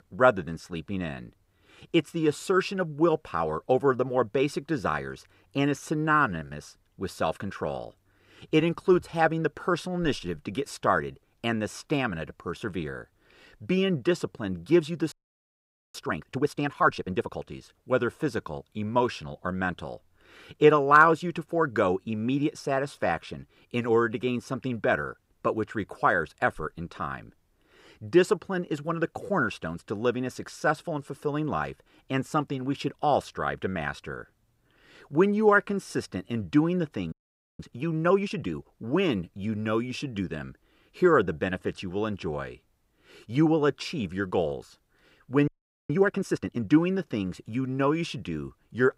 rather than sleeping in. It's the assertion of willpower over the more basic desires and is synonymous with self-control. It includes having the personal initiative to get started and the stamina to persevere. Being disciplined gives you the strength to withstand hardship and difficulties, whether physical, emotional, or mental. It allows you to forego immediate satisfaction in order to gain something better, but which requires effort and time. Discipline is one of the cornerstones to living a successful and fulfilling life and something we should all strive to master. When you are consistent in doing the things you know you should do when you know you should do them, here are the benefits you will enjoy. You will achieve your goals. When you are consistent in doing the things you know you should do, your